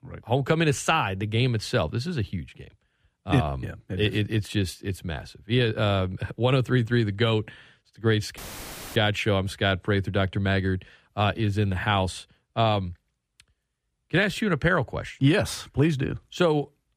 homecoming aside the game itself. This is a huge game. It, um, yeah, it it, it, it's just it's massive. Yeah, uh, one hundred three three the goat. It's the great Scott show. I'm Scott Prayther Doctor Maggard uh, is in the house um can i ask you an apparel question yes please do so